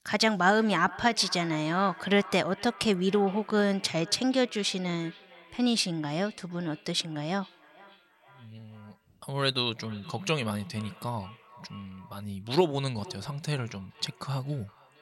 가장 마음이 아파지잖아요. 그럴 때 어떻게 위로 혹은 잘 챙겨주시는 편이신가요? 두분 어떠신가요? 어, 아무래도 좀 걱정이 많이 되니까 좀 많이 물어보는 것 같아요. 상태를 좀 체크하고,